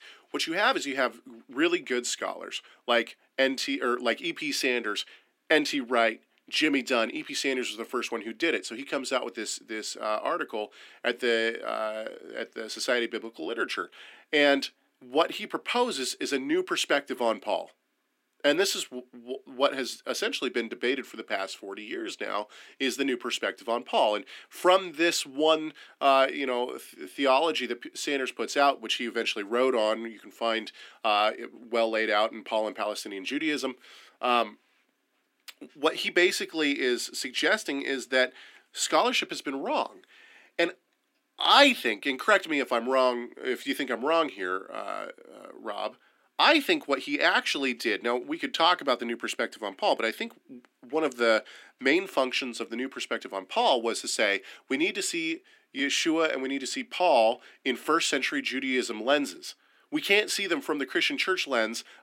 what you have is you have really good scholars like NT or like EP Sanders, NT Wright, Jimmy Dunn, EP Sanders was the first one who did it. So he comes out with this this uh, article at the uh, at the Society of Biblical Literature and what he proposes is a new perspective on Paul. And this is w- w- what has essentially been debated for the past forty years now is the new perspective on Paul. And from this one, uh, you know, th- theology that P- Sanders puts out, which he eventually wrote on, you can find uh, it well laid out in Paul and Palestinian Judaism. Um, what he basically is suggesting is that scholarship has been wrong, and I think. and Correct me if I'm wrong. If you think I'm wrong here, uh, uh, Rob. I think what he actually did, now we could talk about the new perspective on Paul, but I think one of the main functions of the new perspective on Paul was to say we need to see Yeshua and we need to see Paul in first century Judaism lenses. We can't see them from the Christian church lens